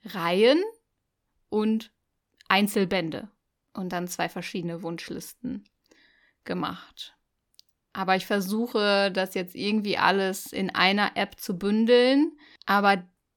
Reihen und Einzelbände und dann zwei verschiedene Wunschlisten gemacht aber ich versuche das jetzt irgendwie alles in einer App zu bündeln aber